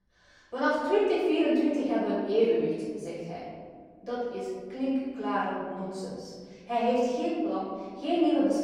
Vanaf 2024 hebben we een evenwicht, zegt hij. Dat is klinkklare nonsens. Hij heeft geen plan, geen nieuwe